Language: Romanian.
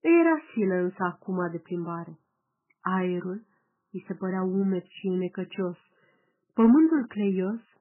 Era silă însă acum de plimbare. Aerul îi se părea umed și necăcios. Pământul cleios